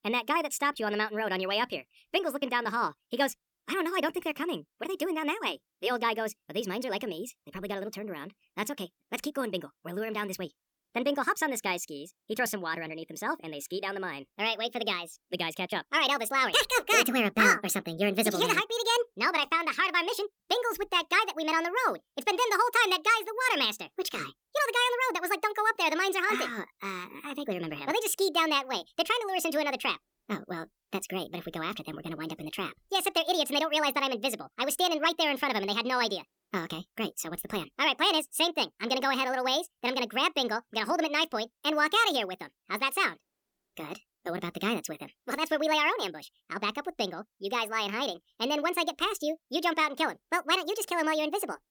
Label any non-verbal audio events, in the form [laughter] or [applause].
and that guy that stopped you on the mountain road on your way up here. Bingle's looking down the hall. He goes, I don't know, I don't think they're coming. What are they doing down that way? The old guy goes, But well, these mines are like a maze. They probably got a little turned around. That's okay. Let's keep going, Bingle. We'll lure him down this way. Then Bingle hops on this guy's skis. He throws some water underneath himself, and they ski down the mine. All right, wait for the guys. The guys catch up. All right, Elvis, Lowry. [laughs] oh, God. You to wear a bell oh. or something. You're invisible, Did you hear man. the heartbeat again? No, but I found the heart of our mission. Bingle's with that guy that we met on the road. It's been them the whole time. That guy's the water master. Which guy? You know, the guy on the road that was like, don't go up there. The mines are haunted. Oh, uh, I vaguely remember him. Well, they just skied down that way. They're trying to lure us into another trap. Oh, well... That's great, but if we go after them, we're gonna wind up in the trap. Yeah, except they're idiots and they don't realize that I'm invisible. I was standing right there in front of them and they had no idea. Oh, okay. Great. So what's the plan? All right, plan is same thing. I'm gonna go ahead a little ways, then I'm gonna grab Bingle, I'm gonna hold him at knife point, and walk out of here with him. How's that sound? Good. But what about the guy that's with him? Well, that's where we lay our own ambush. I'll back up with Bingle, you guys lie in hiding, and then once I get past you, you jump out and kill him. Well, why don't you just kill him while you're invisible?